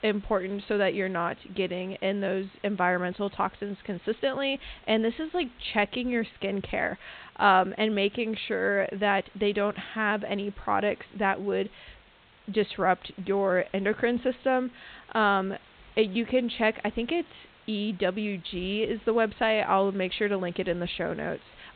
important so that you're not getting in those environmental toxins consistently. And this is like checking your skincare um, and making sure that they don't have any products that would disrupt your endocrine system. Um, it, you can check, I think it's. EWG is the website. I'll make sure to link it in the show notes.